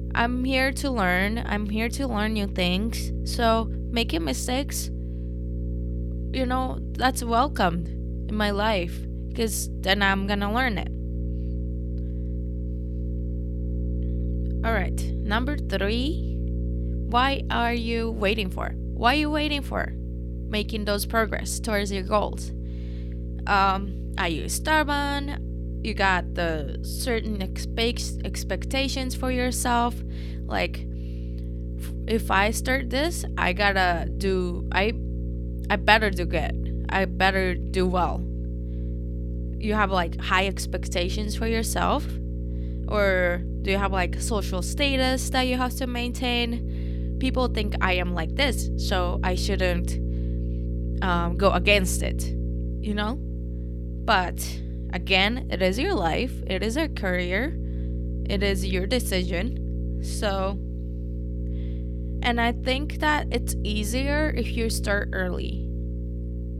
I'm here to learn. I'm here to learn new things. So making mistakes, you know, that's welcomed in my life. Cause then I'm gonna learn it. Alright, number three. Why are you waiting for? Why are you waiting for? making those progress towards your goals um i use starban you got the certain expe- expectations for yourself like f- if i start this i got to do i i better do good i better do well you have like high expectations for yourself or do you have like a social status that you have to maintain people think i am like this so i shouldn't um, go against it you know but again it is your life it is a career it is your decision so and I think that it's easier if you start early.